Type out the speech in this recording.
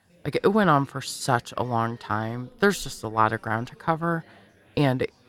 Like it went on for such a long time. There's just a lot of ground to cover. And